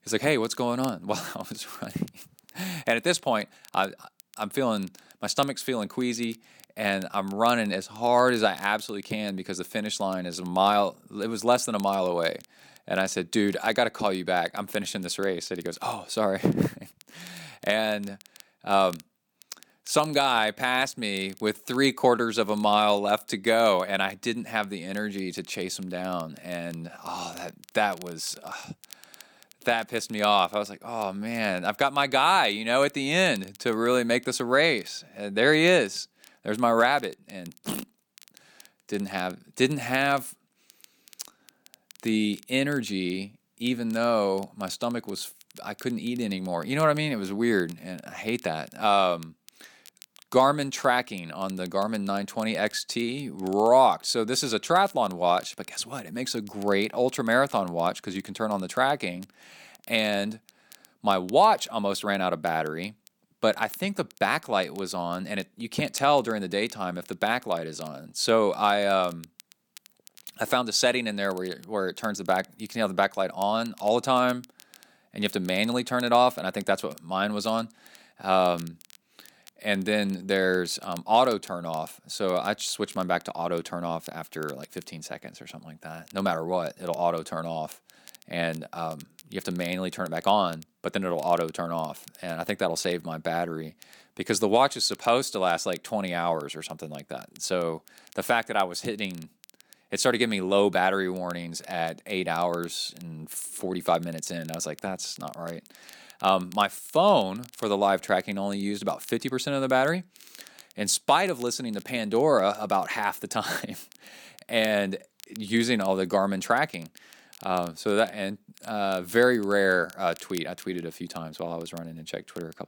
It's like, hey, what's going on? While well, I was running, and at this point, I, I, I'm feeling my stomach's feeling queasy, and I'm running as hard as I absolutely can because the finish line is a mile. It was less than a mile away, and I said, "Dude, I got to call you back. I'm finishing this race." And he goes, "Oh, sorry," and um some guy passed me with three quarters of a mile left to go, and I didn't have the energy to chase him down, and oh, that that was. Ugh that pissed me off. I was like, "Oh man, I've got my guy, you know, at the end to really make this a race." And there he is. There's my rabbit and didn't have didn't have the energy even though my stomach was I couldn't eat anymore. You know what I mean? It was weird and I hate that. Um Garmin tracking on the Garmin 920XT rocked. So this is a triathlon watch, but guess what? It makes a great ultra marathon watch because you can turn on the tracking. And my watch almost ran out of battery, but I think the backlight was on, and it, you can't tell during the daytime if the backlight is on. So I, um, I found a setting in there where where it turns the back. You can have the backlight on all the time, and you have to manually turn it off. And I think that's what mine was on. Um, and then there's um, auto turn off. So I switch mine back to auto turn off after like 15 seconds or something like that. No matter what, it'll auto turn off, and um, you have to manually turn it back on. But then it'll auto turn off, and I think that'll save my battery because the watch is supposed to last like 20 hours or something like that. So the fact that I was hitting, it started giving me low battery warnings at eight hours and 45 minutes in. I was like, that's not right. Um, my phone for the live tracking only used about 50% of the battery, in spite of listening to Pandora about half the time and using all the Garmin tracking. Uh, so, that and a uh, very rare uh, tweet. I tweeted a few times while I was running and checked Twitter a